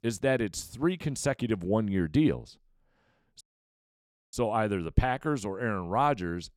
is that it's three consecutive one year deals. So either the Packers or Aaron Rodgers,